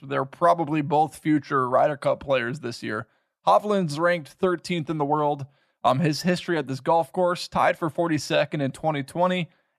They're probably both future Ryder Cup players this year. Hovland's ranked 13th in the world. Um, his history at this golf course tied for 42nd in 2020